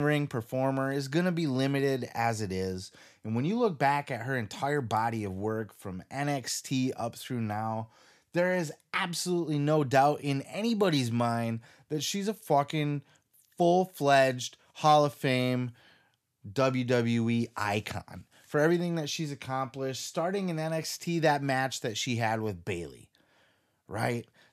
performer is gonna be limited as it is. And when you look back at her entire body of work from NXT up through now, there is absolutely no doubt in anybody's mind that she's a fucking full-fledged Hall of Fame wwe icon for everything that she's accomplished starting in nxt that match that she had with bailey right